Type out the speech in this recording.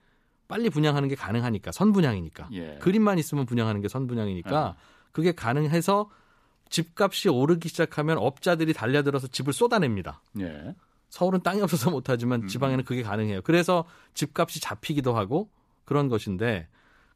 빨리 분양하는 게 가능하니까 선분양이니까 예. 그림만 있으면 분양하는 게 선분양이니까 예. 그게 가능해서 집값이 오르기 시작하면 업자들이 달려들어서 집을 쏟아냅니다. 예. 서울은 땅이 없어서 못하지만 지방에는 음. 그게 가능해요. 그래서 집값이 잡히기도 하고 그런 것인데,